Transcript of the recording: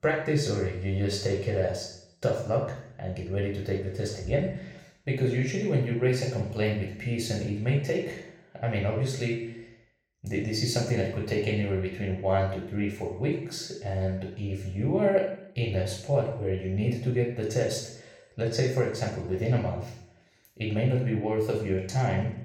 practice, or if you just take it as tough luck and get ready to take the test again because usually when you raise a complaint with Pearson, it may take, I mean, obviously, th- this is something that could take anywhere between one to three, four weeks. And if you are in a spot where you need to get the test, let's say, for example, within a month, it may not be worth of your time